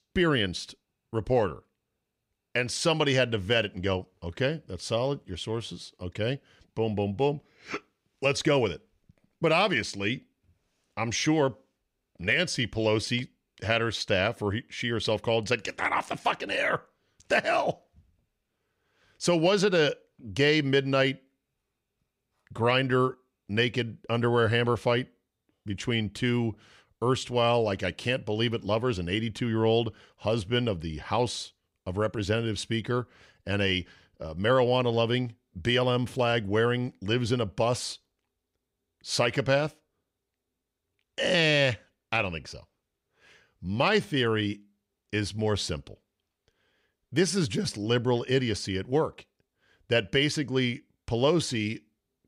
reporter and somebody had to vet it and go okay that's solid your sources okay boom boom boom let's go with it but obviously i'm sure nancy pelosi had her staff or he, she herself called and said get that off the fucking air what the hell so was it a gay midnight grinder naked underwear hammer fight between two erstwhile like i can't believe it lovers an 82 year old husband of the house of representative speaker and a uh, marijuana loving BLM flag wearing lives in a bus psychopath? Eh, I don't think so. My theory is more simple. This is just liberal idiocy at work that basically Pelosi